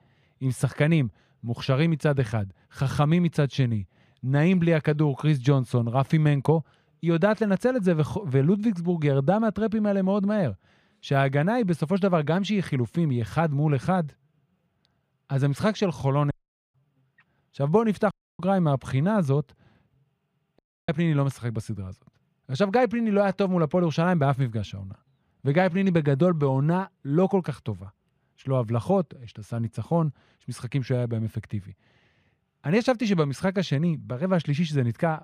עם שחקנים, מוכשרים מצד אחד, חכמים מצד שני, נעים בלי הכדור, קריס ג'ונסון, רפי מנקו, היא יודעת לנצל את זה, ו- ולודוויגסבורג ירדה מהטראפים האלה מאוד מהר. שההגנה היא בסופו של דבר, גם שהיא חילופים, היא אחד מול אחד, אז המשחק של חולון נעצר. עכשיו בואו נפתח סוגריים מהבחינה הזאת, שגיא פניני לא משחק בסדרה הזאת. עכשיו גיא פניני לא היה טוב מול הפועל ירושלים באף מפגש העונה. וגיא פניני בגדול בעונה לא כל כך טובה. יש לו הבלחות, יש תעשה ניצחון, יש משחקים שהוא היה בהם אפקטיבי. אני חשבתי שבמשחק השני, ברבע השלישי שזה נתקע,